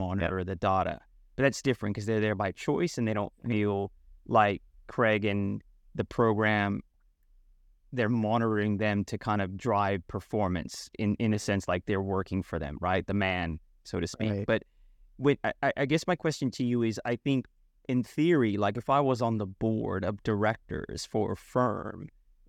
yeah. the data. But that's different because they're there by choice and they don't feel yeah. like Craig and the program, they're monitoring them to kind of drive performance in, in a sense like they're working for them, right? The man, so to speak. Right. But with I, I guess my question to you is I think in theory, like if I was on the board of directors for a firm.